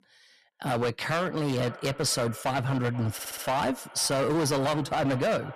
Uh, we're currently at episode 505. So it was a long time ago.